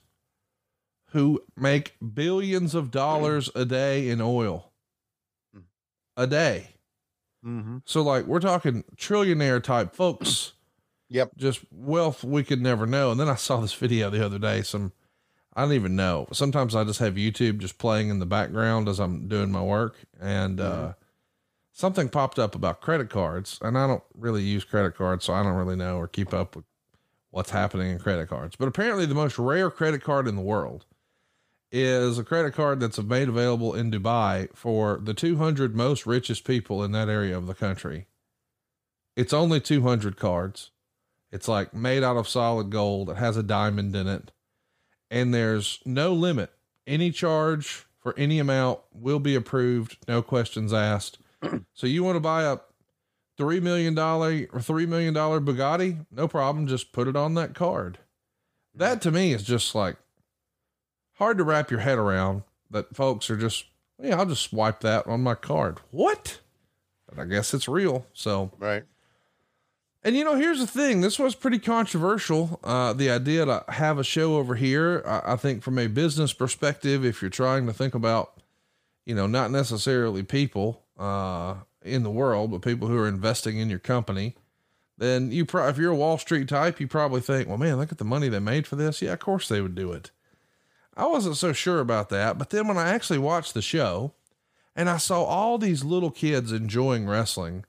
who make billions of dollars a day in oil a day. Mm-hmm. So, like, we're talking trillionaire type folks. yep. Just wealth we could never know. And then I saw this video the other day. Some, I don't even know. Sometimes I just have YouTube just playing in the background as I'm doing my work. And, mm-hmm. uh, Something popped up about credit cards, and I don't really use credit cards, so I don't really know or keep up with what's happening in credit cards. But apparently, the most rare credit card in the world is a credit card that's made available in Dubai for the 200 most richest people in that area of the country. It's only 200 cards, it's like made out of solid gold. It has a diamond in it, and there's no limit. Any charge for any amount will be approved, no questions asked so you want to buy a $3 million or $3 million bugatti no problem just put it on that card that to me is just like hard to wrap your head around that folks are just yeah i'll just swipe that on my card what but i guess it's real so right and you know here's the thing this was pretty controversial Uh, the idea to have a show over here i, I think from a business perspective if you're trying to think about you know not necessarily people uh in the world but people who are investing in your company, then you probably if you're a Wall Street type, you probably think, well man, look at the money they made for this. Yeah, of course they would do it. I wasn't so sure about that, but then when I actually watched the show and I saw all these little kids enjoying wrestling,